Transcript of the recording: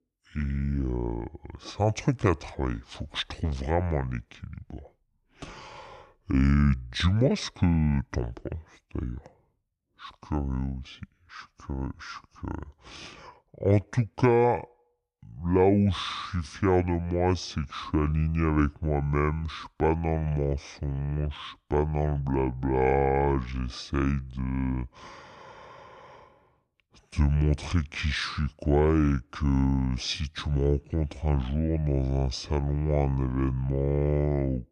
et euh, c'est un truc à travailler. Il faut que je trouve vraiment l'équilibre. Et du moins ce que tu penses d'ailleurs. Je suis curieux aussi. Je suis curieux. Je suis curieux. En tout cas, là où je suis fier de moi, c'est que je suis aligné avec moi-même. Je suis pas dans le mensonge. Je suis pas dans le blabla. J'essaye de De montrer qui je suis, quoi, et que si tu me rencontres un jour dans un salon, un événement,